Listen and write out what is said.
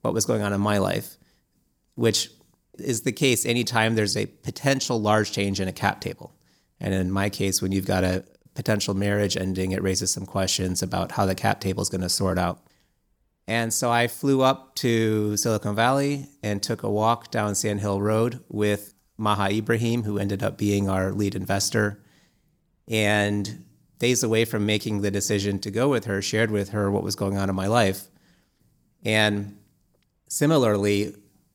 what was going on in my life, which is the case anytime there's a potential large change in a cap table. And in my case, when you've got a potential marriage ending, it raises some questions about how the cap table is going to sort out. And so I flew up to Silicon Valley and took a walk down Sand Hill Road with Maha Ibrahim, who ended up being our lead investor. And days away from making the decision to go with her, shared with her what was going on in my life. And similarly,